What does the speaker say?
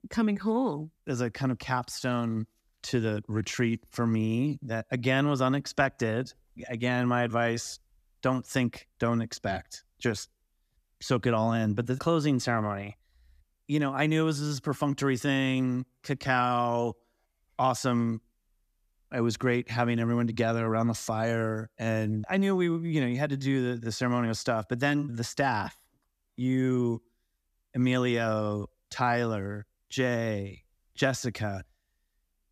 coming home as a kind of capstone to the retreat for me that again was unexpected. Again, my advice don't think, don't expect, just soak it all in. But the closing ceremony, you know, I knew it was this perfunctory thing, cacao, awesome. It was great having everyone together around the fire. And I knew we, you know, you had to do the, the ceremonial stuff. But then the staff, you, Emilio, Tyler, Jay, Jessica,